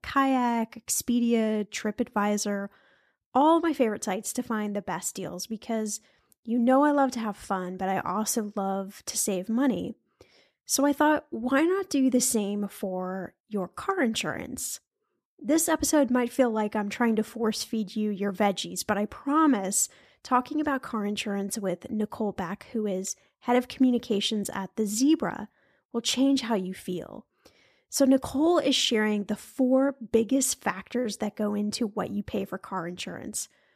Kayak, Expedia, TripAdvisor, all my favorite sites to find the best deals because you know I love to have fun, but I also love to save money. So, I thought, why not do the same for your car insurance? This episode might feel like I'm trying to force feed you your veggies, but I promise talking about car insurance with Nicole Beck, who is head of communications at The Zebra, will change how you feel. So, Nicole is sharing the four biggest factors that go into what you pay for car insurance.